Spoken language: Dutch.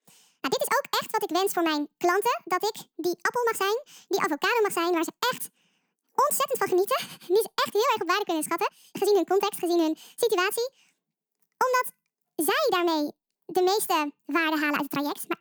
Nou, dit is ook echt wat ik wens voor mijn klanten: dat ik die appel mag zijn, die avocado mag zijn waar ze echt ontzettend van genieten, die ze echt heel erg op waarde kunnen schatten, gezien hun context, gezien hun situatie. Omdat zij daarmee de meeste. Waarde halen uit het traject, maar